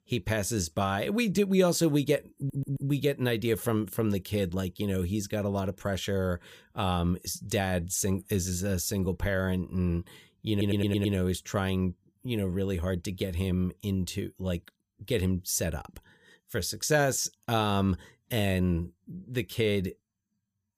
he passes by. We do, we also we get we get an idea from from the kid, like, you know, he's got a lot of pressure. Um his dad sing, is a single parent and you know is trying, you know, really hard to get him into like get him set up for success. Um and the kid